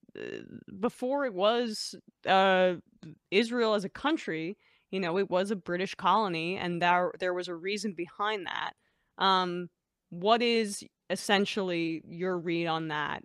before it was uh, Israel as a country, you know, it was a British colony, and there there was a reason behind that. Um, what is essentially your read on that